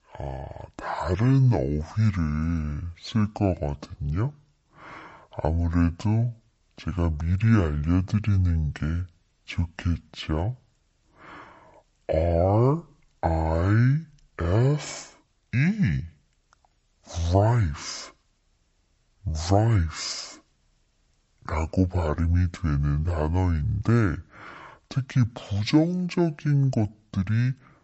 아, 다른 어휘를 쓸 거거든요. 아무래도 제가 미리 알려드리는 게 좋겠죠. r, i, f, e, rife, rife 라고 발음이 되는 단어인데, 특히 부정적인 것들이